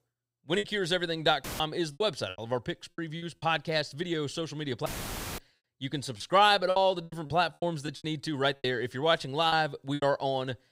winningcureseverything.com is the website. All of our picks, previews, podcasts, videos, social media platforms. You can subscribe at all the different platforms that you need to right there. If you're watching live, we are on